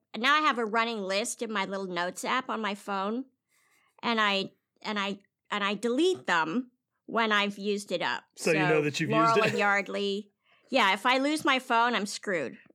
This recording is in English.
Now I have a running list in my little notes app on my phone, and I and I and I delete them when I've used it up. So, so you know that you've used it, and yardly, Yeah, if I lose my phone, I'm screwed.